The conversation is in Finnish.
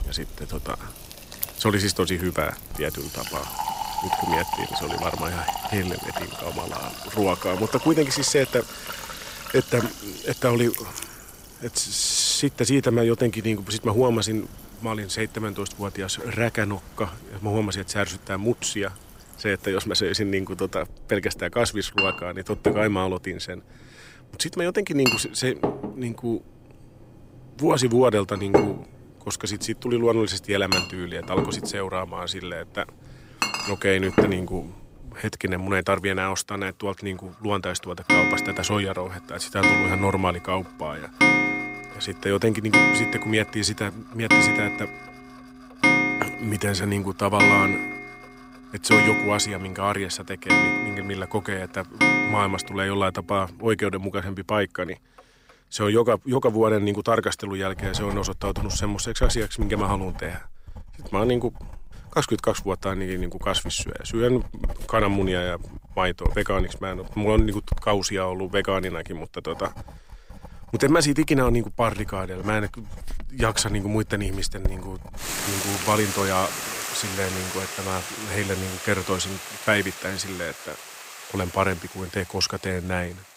Ja sitten tota, se oli siis tosi hyvää tietyllä tapaa. Nyt kun miettii, niin se oli varmaan ihan helvetin kamalaa ruokaa. Mutta kuitenkin siis se, että, että, että oli... sitten siitä mä jotenkin, mä huomasin mä olin 17-vuotias räkänokka ja mä huomasin, että särsyttää mutsia. Se, että jos mä söisin niinku tota pelkästään kasvisruokaa, niin totta kai mä aloitin sen. Mutta sitten mä jotenkin niinku se, se niinku vuosi vuodelta, niinku, koska sitten sit tuli luonnollisesti elämäntyyli, että alkoi seuraamaan sille, että okei nyt niinku, hetkinen, mun ei tarvi enää ostaa näitä tuolta niin tätä soijarouhetta, että sitä on tullut ihan normaali kauppaa ja ja sitten jotenkin niin kuin sitten kun miettii sitä, miettii sitä että miten se niin kuin tavallaan, että se on joku asia, minkä arjessa tekee, minkä, millä kokee, että maailmasta tulee jollain tapaa oikeudenmukaisempi paikka, niin se on joka, joka vuoden niin kuin tarkastelun jälkeen se on osoittautunut semmoiseksi asiaksi, minkä mä haluan tehdä. Sitten mä oon niin 22 vuotta ainakin niin kasvissyöjä. Syön kananmunia ja maitoa vegaaniksi. Mä en, mulla on niin kuin kausia ollut vegaaninakin, mutta tota, mutta en mä siitä ikinä ole niinku Mä en jaksa niin muiden ihmisten niin kuin, niin kuin valintoja silleen, niin kuin, että mä heille niin kertoisin päivittäin sille, että olen parempi kuin te, koska teen näin.